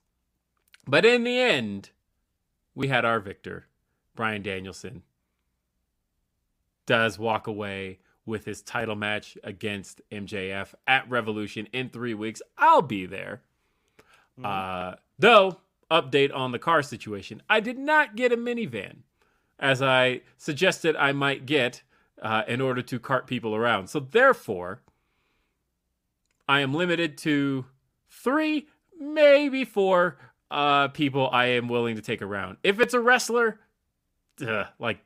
But in the end, we had our victor. Brian Danielson does walk away with his title match against MJF at Revolution in three weeks. I'll be there. Mm-hmm. Uh, though. Update on the car situation. I did not get a minivan as I suggested I might get uh, in order to cart people around. So, therefore, I am limited to three, maybe four uh, people I am willing to take around. If it's a wrestler, uh, like